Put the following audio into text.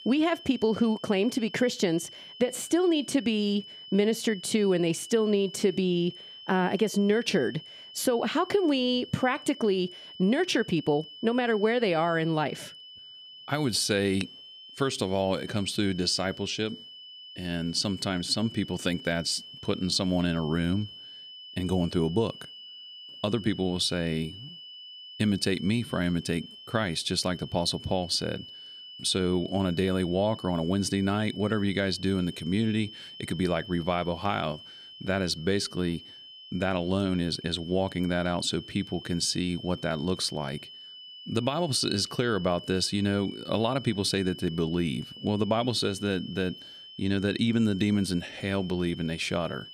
we have people who claim to be Christians that still need to be ministered to and they still need to be, uh, I guess, nurtured. So, how can we practically nurture people no matter where they are in life? I would say, first of all, it comes through discipleship. And sometimes some people think that's putting someone in a room and going through a book. Other people will say, imitate me for I imitate Christ, just like the Apostle Paul said. So, on a daily walk or on a Wednesday night, whatever you guys do in the community, it could be like Revive Ohio. That is basically that alone is, is walking that out so people can see what that looks like. The Bible is clear about this. You know, a lot of people say that they believe. Well, the Bible says that, that you know, that even the demons in hell believe and they shudder.